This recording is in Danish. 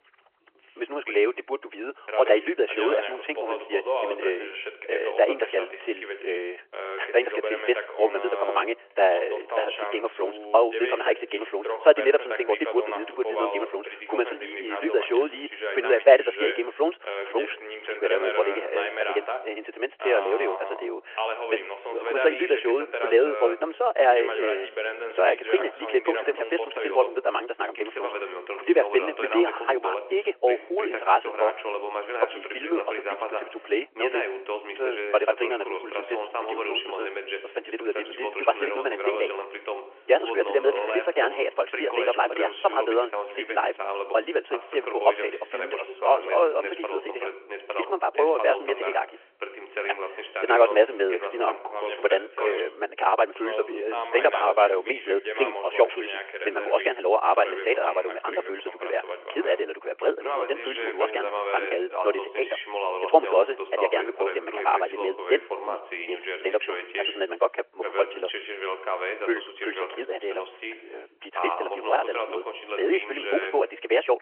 hvis nu man skulle lave, det burde du vide. Og der i løbet af showet er sådan nogle ting, hvor man siger, jamen, øh, øh, der er en, der skal til... Øh, der er en, der skal til fest, hvor man ved, der kommer mange, der, der, har set Game of Thrones, og vedkommende har ikke set Game of Thrones, så er det netop sådan en ting, hvor det burde du vide. Du burde vide noget om Game of Thrones. Kunne man så lige i løbet af showet lige finde ud af, hvad er det, der sker i Game of Thrones? Thrones? Måske skulle jeg lave noget, hvor det ikke er... Øh, altså igen, incitament til at lave det jo. Altså det er jo... Men kunne man så i løbet af showet få lavet, hvor vi... Nå, men så er... Øh, så er Katrine lige klædt på til den her fest, hun skal til, hvor hun ved, der er mange, der snakker om Game of Thrones. Kunne det være spændende? Men det har jo bare ikke overhovedet interesse for at blive filmet og så vist på TV2 Play. Nå okay, Jamen, så var det ret grineren, at hun skulle til en fest med Game of Thrones, men så, og så fandt de lidt ud af det. Men det, det, er jo bare slet ikke noget, man er en del af. Det er så skørt det der med, at vi vil så gerne have, at folk ser stand-up live, og det er så meget bedre, Se det live. Og alligevel så insisterer vi på at optage det og filme det. Og, og, og, og så kan I sidde og se det her. Måske skulle man bare prøve at være sådan mere teateragtig. Ja. Jeg snakker også en masse med Christina om, hvordan øh, man kan arbejde med følelser. Stand-up arbejder jo mest med grin og sjov følelsen. Men man må også gerne have lov at arbejde med teater. Arbejde med andre følelser, du kan være ked af det, eller du kan være vred eller sådan noget. Den følelse må du også gerne fremkalde, når det er teater. Jeg tror måske også, at jeg gerne vil prøve at se, om man kan arbejde lidt med den i et stand-up-show. Altså sådan, at man godt kan må få folk til at føle, føle sig ked af det, eller f- blive trist, eller blive rørt, eller sådan noget. Stadig selvfølgelig med fokus på, at det skal være sjovt,